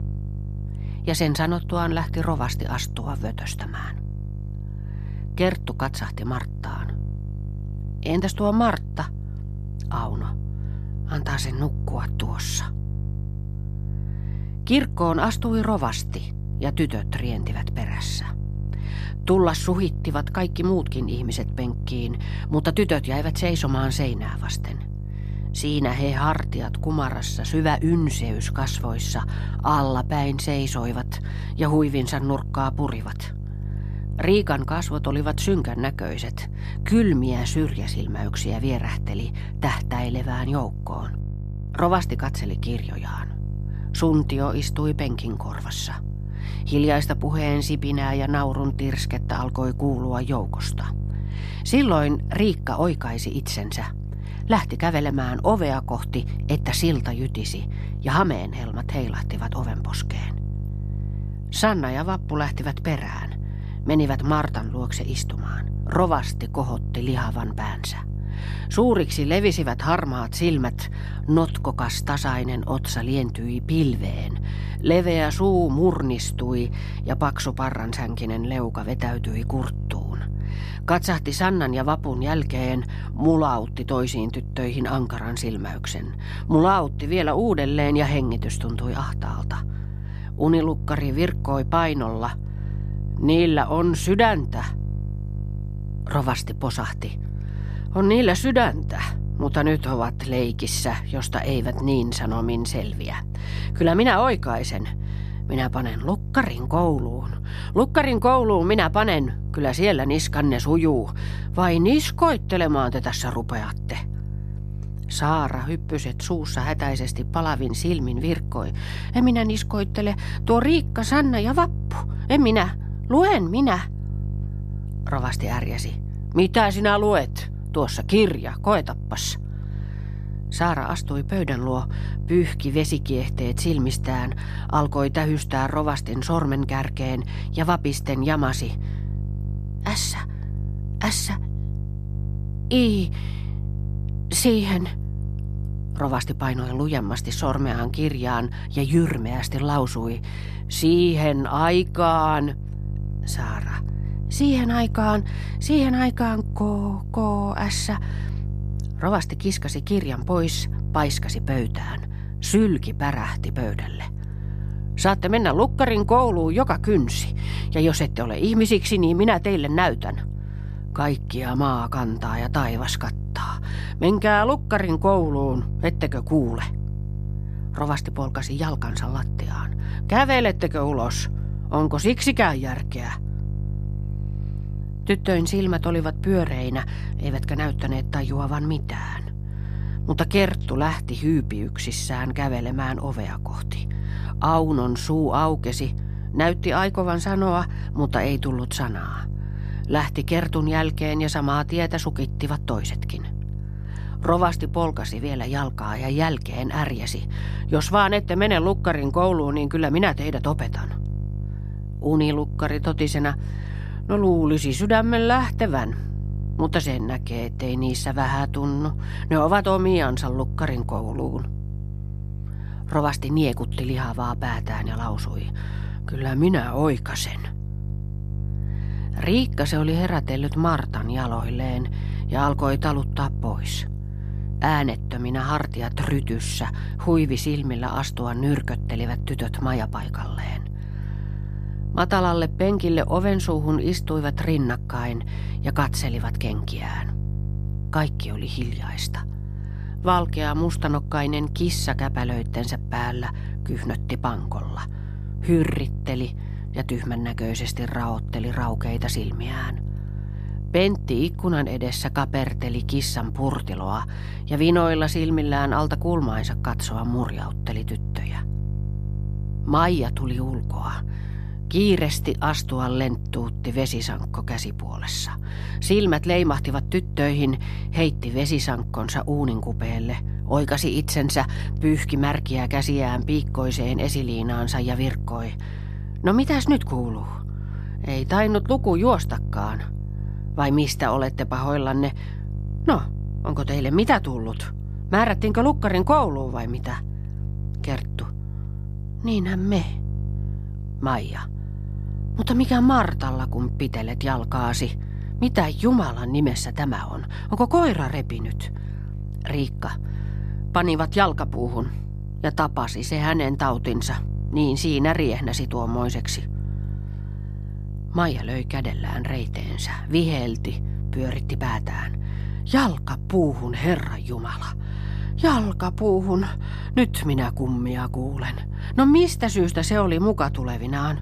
Ja sen sanottuaan lähti rovasti astua vötöstämään. Kerttu katsahti Marttaan. Entäs tuo Martta? Auno. Antaa sen nukkua tuossa. Kirkkoon astui rovasti ja tytöt rientivät perässä. Tulla suhittivat kaikki muutkin ihmiset penkkiin, mutta tytöt jäivät seisomaan seinää vasten. Siinä he hartiat kumarassa syvä ynseys kasvoissa alla päin seisoivat ja huivinsa nurkkaa purivat. Riikan kasvot olivat synkän näköiset, kylmiä syrjäsilmäyksiä vierähteli tähtäilevään joukkoon. Rovasti katseli kirjojaan. Suntio istui penkin korvassa. Hiljaista puheen sipinää ja naurun tirskettä alkoi kuulua joukosta. Silloin riikka oikaisi itsensä, lähti kävelemään ovea kohti, että silta jytisi ja hameenhelmat heilahtivat ovenposkeen. Sanna ja vappu lähtivät perään, menivät Martan luokse istumaan, rovasti kohotti lihavan päänsä. Suuriksi levisivät harmaat silmät, notkokas tasainen otsa lientyi pilveen. Leveä suu murnistui ja paksu sänkinen leuka vetäytyi kurttuun. Katsahti Sannan ja Vapun jälkeen, mulautti toisiin tyttöihin ankaran silmäyksen. Mulautti vielä uudelleen ja hengitys tuntui ahtaalta. Unilukkari virkkoi painolla. Niillä on sydäntä, rovasti posahti. On niillä sydäntä, mutta nyt ovat leikissä, josta eivät niin sanomin selviä. Kyllä minä oikaisen. Minä panen lukkarin kouluun. Lukkarin kouluun minä panen. Kyllä siellä niskanne sujuu. Vai niskoittelemaan te tässä rupeatte? Saara hyppyset suussa hätäisesti palavin silmin virkkoi. En minä niskoittele. Tuo Riikka, Sanna ja Vappu. En minä. Luen minä. Rovasti ärjäsi. Mitä sinä luet? Tuossa kirja, koetappas. Saara astui pöydän luo, pyyhki vesikiehteet silmistään, alkoi tähystää rovasten sormen kärkeen ja vapisten jamasi. Ässä, Ässä! I, siihen. Rovasti painoi lujemmasti sormeaan kirjaan ja jyrmeästi lausui. Siihen aikaan, Saara. Siihen aikaan, siihen aikaan, k, k, s. Rovasti kiskasi kirjan pois, paiskasi pöytään. Sylki pärähti pöydälle. Saatte mennä lukkarin kouluun joka kynsi. Ja jos ette ole ihmisiksi, niin minä teille näytän. Kaikkia maa kantaa ja taivas kattaa. Menkää lukkarin kouluun, ettekö kuule? Rovasti polkasi jalkansa lattiaan. Kävelettekö ulos? Onko siksikään järkeä? Tyttöin silmät olivat pyöreinä, eivätkä näyttäneet tajuavan mitään. Mutta Kerttu lähti hyypiyksissään kävelemään ovea kohti. Aunon suu aukesi, näytti aikovan sanoa, mutta ei tullut sanaa. Lähti Kertun jälkeen ja samaa tietä sukittivat toisetkin. Rovasti polkasi vielä jalkaa ja jälkeen ärjesi. Jos vaan ette mene lukkarin kouluun, niin kyllä minä teidät opetan. Uni lukkari totisena, No luulisi sydämen lähtevän, mutta sen näkee, ettei niissä vähä tunnu. Ne ovat omiansa lukkarin kouluun. Rovasti niekutti lihavaa päätään ja lausui, kyllä minä sen. Riikka se oli herätellyt Martan jaloilleen ja alkoi taluttaa pois. Äänettöminä hartiat rytyssä huivi silmillä astua nyrköttelivät tytöt majapaikalleen. Matalalle penkille oven suuhun istuivat rinnakkain ja katselivat kenkiään. Kaikki oli hiljaista. Valkea mustanokkainen kissa käpälöittensä päällä kyhnötti pankolla. Hyrritteli ja tyhmän näköisesti raotteli raukeita silmiään. Pentti ikkunan edessä kaperteli kissan purtiloa ja vinoilla silmillään alta kulmaansa katsoa murjautteli tyttöjä. Maija tuli ulkoa. Kiiresti astua lenttuutti vesisankko käsipuolessa. Silmät leimahtivat tyttöihin, heitti vesisankkonsa uuninkupeelle, oikasi itsensä, pyyhki märkiä käsiään piikkoiseen esiliinaansa ja virkkoi. No mitäs nyt kuuluu? Ei tainnut luku juostakaan. Vai mistä olette pahoillanne? No, onko teille mitä tullut? Määrättiinkö lukkarin kouluun vai mitä? Kerttu. Niinhän me. Maija. Mutta mikä martalla kun pitelet jalkaasi? Mitä jumalan nimessä tämä on? Onko koira repinyt? Riikka, panivat jalkapuuhun ja tapasi se hänen tautinsa. Niin siinä riehnäsi tuomoiseksi. Maija löi kädellään reiteensä, vihelti, pyöritti päätään. Jalkapuuhun, Herra Jumala! Jalkapuuhun! Nyt minä kummia kuulen. No mistä syystä se oli muka tulevinaan?